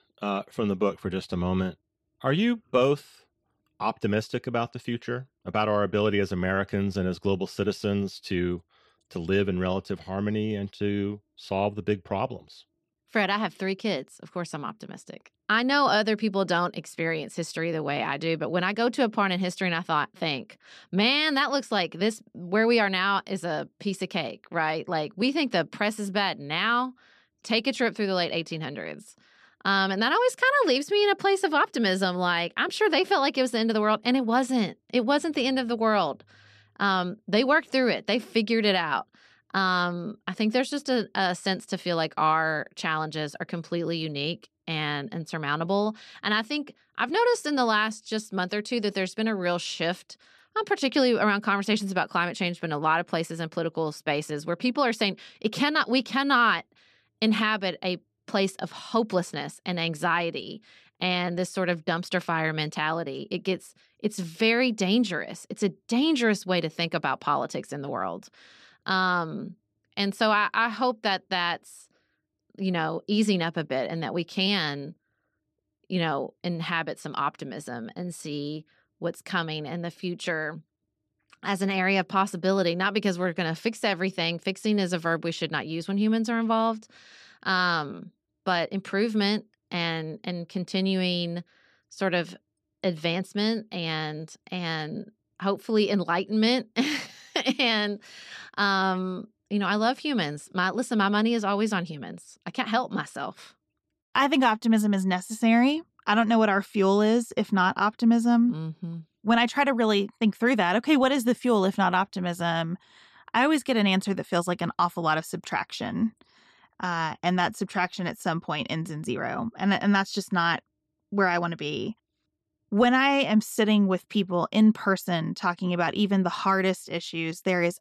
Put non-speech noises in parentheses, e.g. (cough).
Uh, from the book for just a moment, are you both optimistic about the future, about our ability as Americans and as global citizens to to live in relative harmony and to solve the big problems? Fred, I have three kids. Of course, I'm optimistic. I know other people don't experience history the way I do. But when I go to a part in history and I thought, think, man, that looks like this where we are now is a piece of cake, right? Like we think the press is bad now. Take a trip through the late 1800s. Um, and that always kind of leaves me in a place of optimism like i'm sure they felt like it was the end of the world and it wasn't it wasn't the end of the world um, they worked through it they figured it out um, i think there's just a, a sense to feel like our challenges are completely unique and insurmountable and, and i think i've noticed in the last just month or two that there's been a real shift particularly around conversations about climate change but in a lot of places and political spaces where people are saying it cannot we cannot inhabit a Place of hopelessness and anxiety, and this sort of dumpster fire mentality. It gets, it's very dangerous. It's a dangerous way to think about politics in the world. Um, and so I, I hope that that's, you know, easing up a bit and that we can, you know, inhabit some optimism and see what's coming in the future as an area of possibility, not because we're going to fix everything. Fixing is a verb we should not use when humans are involved. Um, but improvement and and continuing sort of advancement and and hopefully enlightenment. (laughs) and um, you know, I love humans. My listen, my money is always on humans. I can't help myself. I think optimism is necessary. I don't know what our fuel is, if not optimism. Mm-hmm. When I try to really think through that, ok, what is the fuel, if not optimism? I always get an answer that feels like an awful lot of subtraction. Uh, and that subtraction at some point ends in zero, and and that's just not where I want to be. When I am sitting with people in person talking about even the hardest issues, there is